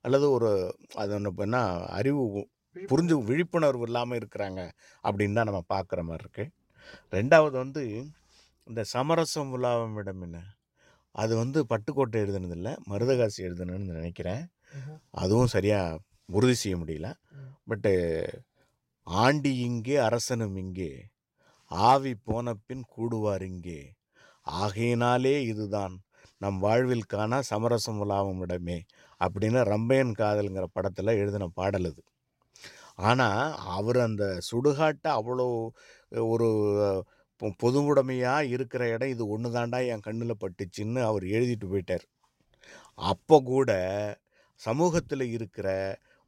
ஒரு அது என்ன அறிவு புரிஞ்சு விழிப்புணர்வு இல்லாமல் இருக்கிறாங்க அப்படின்னு தான் நம்ம பார்க்குற மாதிரி இருக்கு ரெண்டாவது வந்து இந்த சமரசம் உலாவம் இடம் என்ன அது வந்து பட்டுக்கோட்டை எழுதுனது இல்லை மருதகாசி எழுதுனுன்னு நினைக்கிறேன் அதுவும் சரியாக உறுதி செய்ய முடியல பட்டு ஆண்டி இங்கே அரசனும் இங்கே ஆவி போன பின் கூடுவார் இங்கே ஆகையினாலே இதுதான் நம் வாழ்வில்கான சமரசம் உலாவம் இடமே அப்படின்னு ரம்பையன் காதலுங்கிற படத்தில் எழுதின அது ஆனால் அவர் அந்த சுடுகாட்டை அவ்வளோ ஒரு பொது பொதுமுடமையாக இருக்கிற இடம் இது ஒன்றுதாண்டாக என் கண்ணில் பட்டுச்சின்னு அவர் எழுதிட்டு போயிட்டார் அப்போ கூட சமூகத்தில் இருக்கிற